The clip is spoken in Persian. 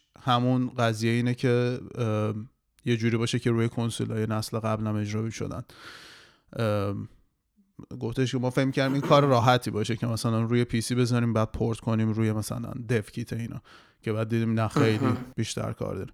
همون قضیه اینه که یه جوری باشه که روی کنسول های نسل قبل هم شدن ام گفتش که ما فهم کردیم این کار راحتی باشه که مثلا روی پی سی بزنیم بعد پورت کنیم روی مثلا دف کیت اینا که بعد دیدیم نه خیلی بیشتر کار داره